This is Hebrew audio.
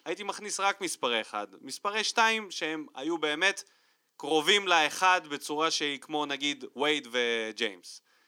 הייתי מכניס רק מספר אחד. מספרי 1. מספרי 2 שהם היו באמת קרובים לאחד בצורה שהיא כמו נגיד וייד וג'יימס.